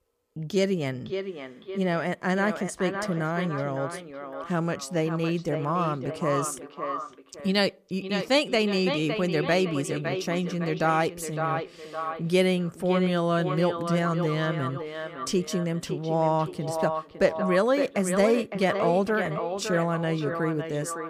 Gideon. You know, and, and I can speak to nine year olds how much they need their mom because, you know, you, you think they need you when they're babies and you're changing their dipes and you're getting formula and milk down them and teaching them to walk and to spell. But really, as they get older, and Cheryl, I know you agree with this,